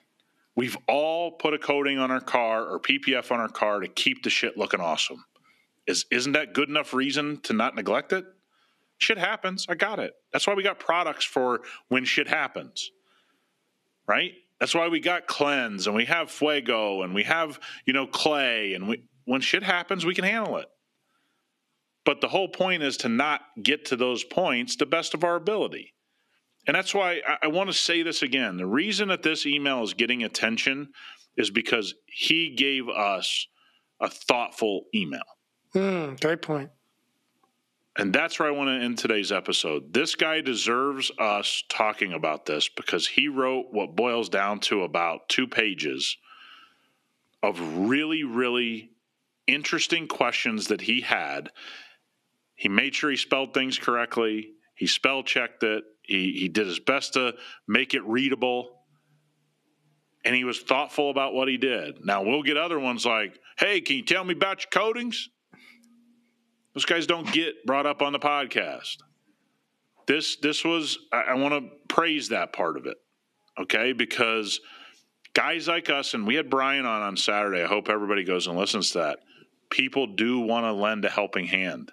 we've all put a coating on our car or ppf on our car to keep the shit looking awesome is, isn't that good enough reason to not neglect it shit happens i got it that's why we got products for when shit happens right that's why we got cleanse and we have fuego and we have you know clay and we, when shit happens we can handle it but the whole point is to not get to those points the best of our ability and that's why i, I want to say this again the reason that this email is getting attention is because he gave us a thoughtful email Mm, great point, and that's where I want to end today's episode. This guy deserves us talking about this because he wrote what boils down to about two pages of really, really interesting questions that he had. He made sure he spelled things correctly. He spell checked it. He he did his best to make it readable, and he was thoughtful about what he did. Now we'll get other ones like, "Hey, can you tell me about your coatings?" Those guys don't get brought up on the podcast. This this was I, I want to praise that part of it, okay? Because guys like us, and we had Brian on on Saturday. I hope everybody goes and listens to that. People do want to lend a helping hand.